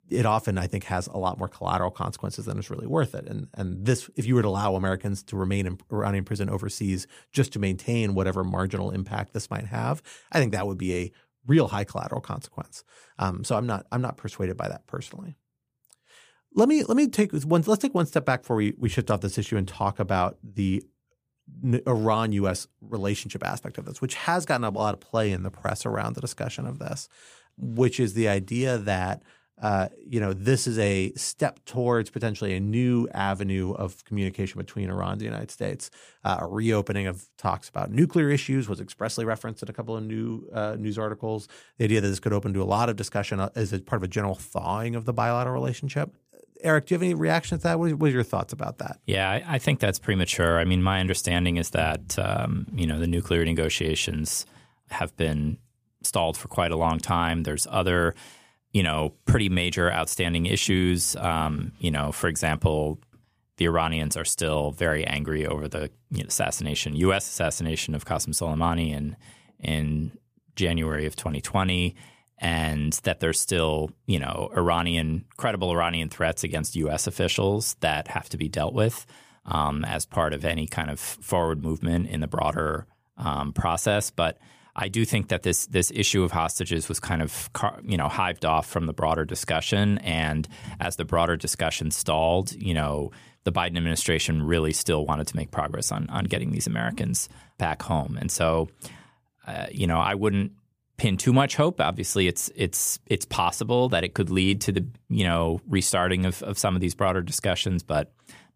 it often I think has a lot more collateral consequences than it's really worth it. And, and this, if you were to allow Americans to remain in Iranian in prison overseas just to maintain whatever marginal impact this might have, I think that would be a real high collateral consequence. Um, so I'm not I'm not persuaded by that personally. Let me let me take one, let's take one step back before we, we shift off this issue and talk about the iran-us relationship aspect of this which has gotten a lot of play in the press around the discussion of this which is the idea that uh, you know this is a step towards potentially a new avenue of communication between iran and the united states uh, a reopening of talks about nuclear issues was expressly referenced in a couple of new uh, news articles the idea that this could open to a lot of discussion is part of a general thawing of the bilateral relationship Eric, do you have any reaction to that? What are your thoughts about that? Yeah, I think that's premature. I mean, my understanding is that um, you know the nuclear negotiations have been stalled for quite a long time. There's other, you know, pretty major outstanding issues. Um, you know, for example, the Iranians are still very angry over the you know, assassination U.S. assassination of Qasem Soleimani in in January of 2020. And that there's still, you know, Iranian credible Iranian threats against U.S. officials that have to be dealt with um, as part of any kind of forward movement in the broader um, process. But I do think that this this issue of hostages was kind of, you know, hived off from the broader discussion. And as the broader discussion stalled, you know, the Biden administration really still wanted to make progress on on getting these Americans back home. And so, uh, you know, I wouldn't pin too much hope. Obviously it's it's it's possible that it could lead to the you know restarting of of some of these broader discussions, but